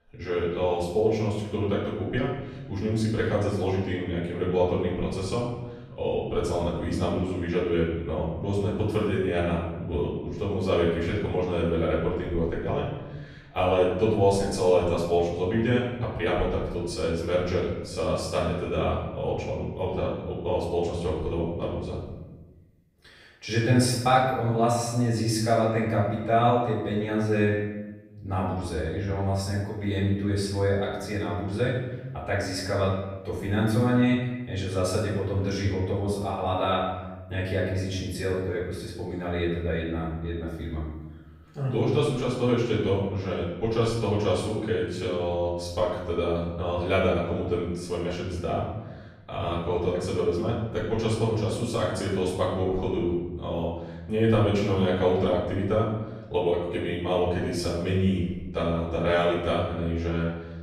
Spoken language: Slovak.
že o, spoločnosť, ktorú takto kúpia, už nemusí prechádzať zložitým nejakým regulatorným procesom, o, predsa len ísť na burzu vyžaduje no, rôzne potvrdenia, účtovnú závierky, všetko možné, veľa reportingu a tak ďalej. Ale toto vlastne celé tá spoločnosť obíde a priamo takto cez merger sa stane teda, o členu, alebo teda o, o spoločnosťou obchodovanou na burze. Čiže ten SPAC, on vlastne získava ten kapitál, tie peniaze na burze, že on vlastne akoby emituje svoje akcie na burze a tak získava to financovanie, že v zásade potom drží hotovosť a hľadá nejaký akvizičný cieľ, ktorý ako ste spomínali je teda jedna, jedna firma. Dôležitá súčasť toho je ešte to, že počas toho času, keď SPAC teda hľadá, komu ten svoj mešec zdá, a koho to teda tak sebe vezme, tak počas toho času sa akcie toho spaku obchodujú. No, nie je tam väčšinou nejaká ultraaktivita, lebo ako keby málo kedy sa mení tá, tá realita, hej, že